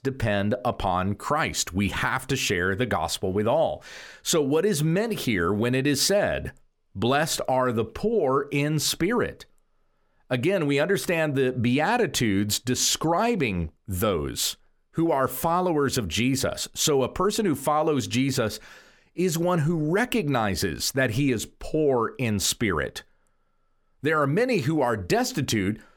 depend upon Christ. We have to share the gospel with all. So, what is meant here when it is said, Blessed are the poor in spirit? Again, we understand the Beatitudes describing those who are followers of Jesus. So, a person who follows Jesus is one who recognizes that he is poor in spirit. There are many who are destitute.